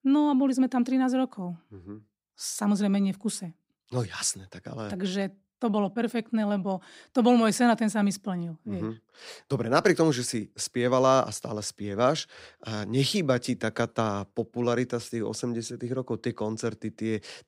No a boli sme tam 13 rokov. Uh-huh. Samozrejme, nie v kuse. No, jasné, tak ale. Takže. To bolo perfektné, lebo to bol môj sen a ten sa mi splnil. Vieš. Mm-hmm. Dobre, napriek tomu, že si spievala a stále spievaš, nechýba ti taká tá popularita z tých 80. rokov, tie koncerty, tie,